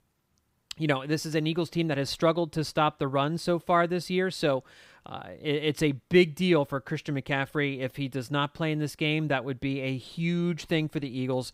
you know, this is an Eagles team that has struggled to stop the run so far this year. So, uh, it, it's a big deal for Christian McCaffrey if he does not play in this game. That would be a huge thing for the Eagles